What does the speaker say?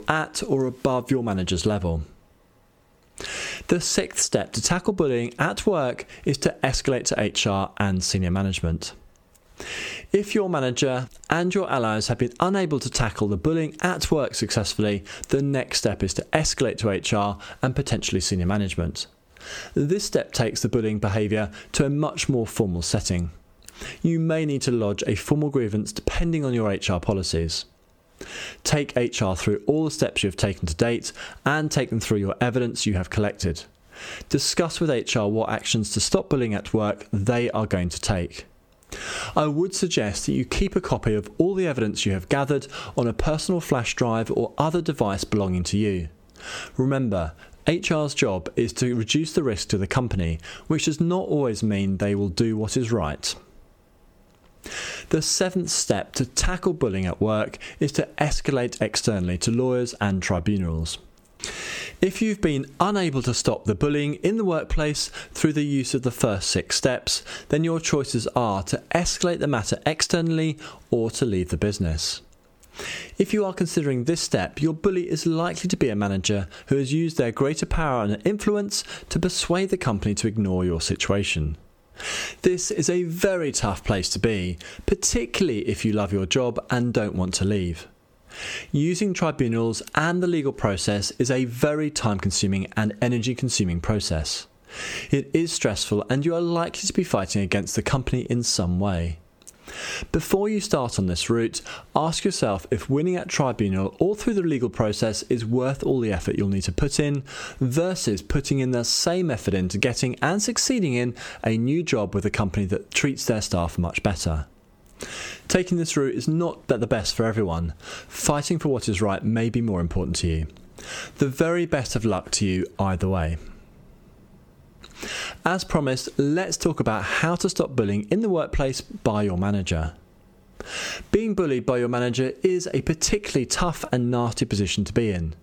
at or above your manager's level. The sixth step to tackle bullying at work is to escalate to HR and senior management. If your manager and your allies have been unable to tackle the bullying at work successfully, the next step is to escalate to HR and potentially senior management. This step takes the bullying behaviour to a much more formal setting. You may need to lodge a formal grievance depending on your HR policies. Take HR through all the steps you have taken to date and take them through your evidence you have collected. Discuss with HR what actions to stop bullying at work they are going to take. I would suggest that you keep a copy of all the evidence you have gathered on a personal flash drive or other device belonging to you. Remember, HR's job is to reduce the risk to the company, which does not always mean they will do what is right. The seventh step to tackle bullying at work is to escalate externally to lawyers and tribunals. If you've been unable to stop the bullying in the workplace through the use of the first six steps, then your choices are to escalate the matter externally or to leave the business. If you are considering this step, your bully is likely to be a manager who has used their greater power and influence to persuade the company to ignore your situation. This is a very tough place to be, particularly if you love your job and don't want to leave. Using tribunals and the legal process is a very time consuming and energy consuming process. It is stressful and you are likely to be fighting against the company in some way before you start on this route ask yourself if winning at tribunal or through the legal process is worth all the effort you'll need to put in versus putting in the same effort into getting and succeeding in a new job with a company that treats their staff much better taking this route is not that the best for everyone fighting for what is right may be more important to you the very best of luck to you either way as promised, let's talk about how to stop bullying in the workplace by your manager. Being bullied by your manager is a particularly tough and nasty position to be in.